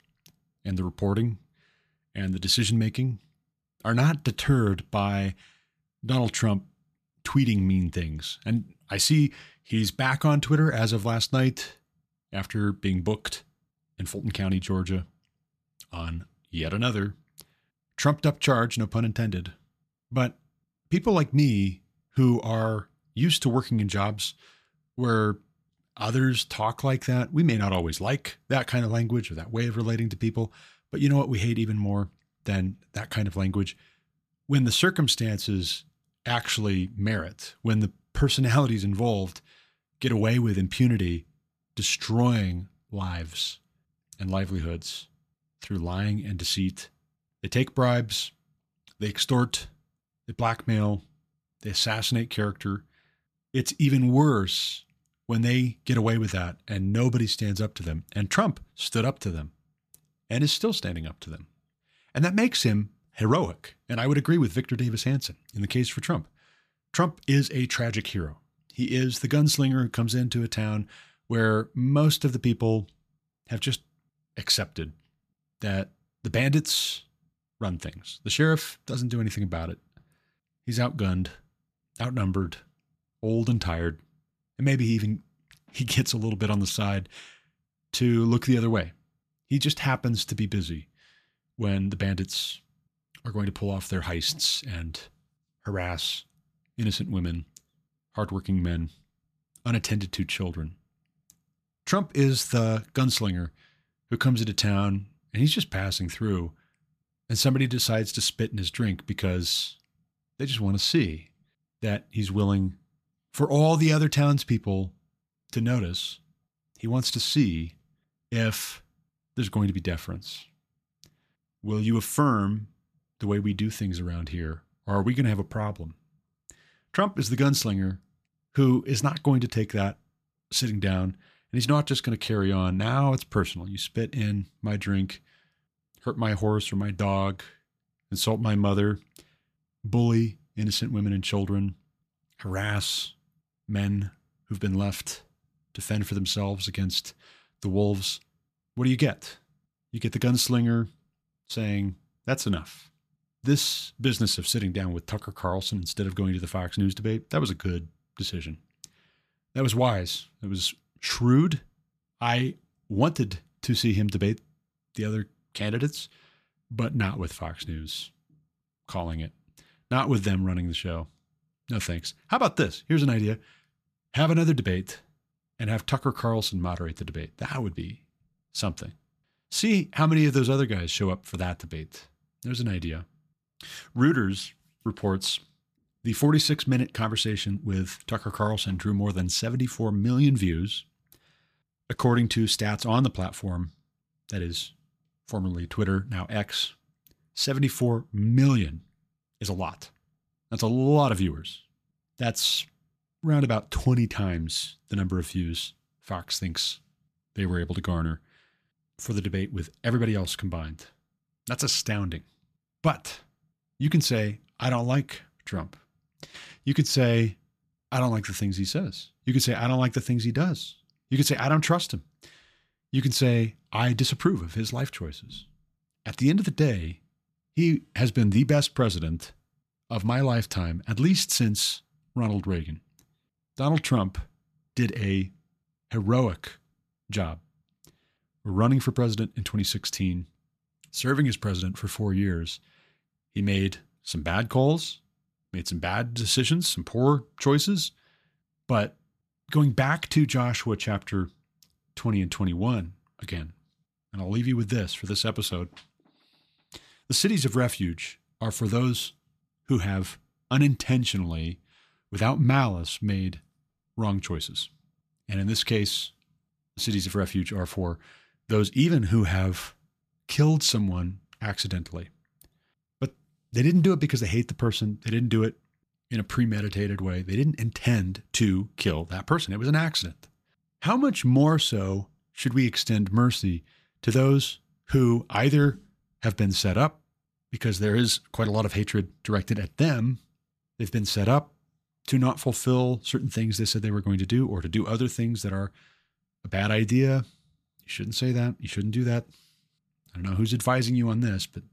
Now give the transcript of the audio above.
and the reporting and the decision making are not deterred by Donald Trump tweeting mean things. And I see he's back on Twitter as of last night after being booked in Fulton County, Georgia, on yet another. Trumped up charge, no pun intended. But people like me who are used to working in jobs where others talk like that, we may not always like that kind of language or that way of relating to people. But you know what we hate even more than that kind of language? When the circumstances actually merit, when the personalities involved get away with impunity, destroying lives and livelihoods through lying and deceit they take bribes, they extort, they blackmail, they assassinate character. It's even worse when they get away with that and nobody stands up to them. And Trump stood up to them and is still standing up to them. And that makes him heroic. And I would agree with Victor Davis Hanson in the case for Trump. Trump is a tragic hero. He is the gunslinger who comes into a town where most of the people have just accepted that the bandits Run things. The sheriff doesn't do anything about it. He's outgunned, outnumbered, old, and tired. And maybe even he gets a little bit on the side to look the other way. He just happens to be busy when the bandits are going to pull off their heists and harass innocent women, hardworking men, unattended to children. Trump is the gunslinger who comes into town and he's just passing through. And somebody decides to spit in his drink because they just want to see that he's willing for all the other townspeople to notice. He wants to see if there's going to be deference. Will you affirm the way we do things around here? Or are we going to have a problem? Trump is the gunslinger who is not going to take that sitting down. And he's not just going to carry on. Now it's personal. You spit in my drink. Hurt my horse or my dog, insult my mother, bully innocent women and children, harass men who've been left to fend for themselves against the wolves. What do you get? You get the gunslinger saying, That's enough. This business of sitting down with Tucker Carlson instead of going to the Fox News debate, that was a good decision. That was wise. That was shrewd. I wanted to see him debate the other. Candidates, but not with Fox News calling it, not with them running the show. No thanks. How about this? Here's an idea: have another debate and have Tucker Carlson moderate the debate. That would be something. See how many of those other guys show up for that debate. There's an idea. Reuters reports the 46-minute conversation with Tucker Carlson drew more than 74 million views, according to stats on the platform. That is Formerly Twitter, now X, 74 million is a lot. That's a lot of viewers. That's around about 20 times the number of views Fox thinks they were able to garner for the debate with everybody else combined. That's astounding. But you can say, I don't like Trump. You could say, I don't like the things he says. You could say, I don't like the things he does. You could say, I don't trust him. You can say, I disapprove of his life choices. At the end of the day, he has been the best president of my lifetime, at least since Ronald Reagan. Donald Trump did a heroic job. Running for president in 2016, serving as president for four years, he made some bad calls, made some bad decisions, some poor choices. But going back to Joshua chapter. 20 and 21 again. And I'll leave you with this for this episode. The cities of refuge are for those who have unintentionally, without malice, made wrong choices. And in this case, the cities of refuge are for those even who have killed someone accidentally. But they didn't do it because they hate the person, they didn't do it in a premeditated way, they didn't intend to kill that person. It was an accident. How much more so should we extend mercy to those who either have been set up because there is quite a lot of hatred directed at them? They've been set up to not fulfill certain things they said they were going to do or to do other things that are a bad idea. You shouldn't say that. You shouldn't do that. I don't know who's advising you on this, but